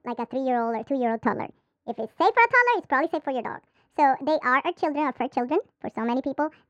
like a three year old or two year old toddler. If it's safe for a toddler, it's probably safe for your dog. So they are our children, our her children for so many people.